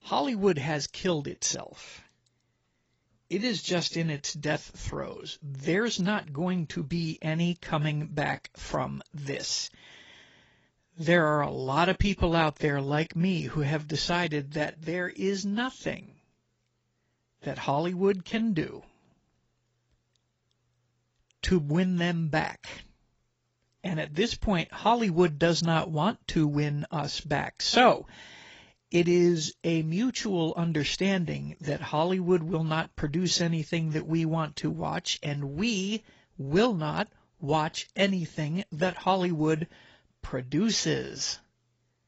Hollywood has killed itself. It is just in its death throes. There's not going to be any coming back from this. There are a lot of people out there like me who have decided that there is nothing that Hollywood can do to win them back. And at this point, Hollywood does not want to win us back. So it is a mutual understanding that Hollywood will not produce anything that we want to watch, and we will not watch anything that Hollywood produces.